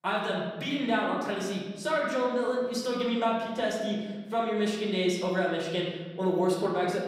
I have them beating down on Tennessee. Sorry, Joe Milton, you still give me my PTSD from your Michigan days over at Michigan. One of the worst quarterbacks I've